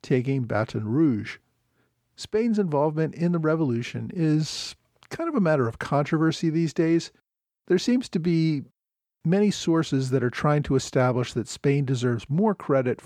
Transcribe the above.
taking Baton Rouge. Spain's involvement in the revolution is kind of a matter of controversy these days. There seems to be. Many sources that are trying to establish that Spain deserves more credit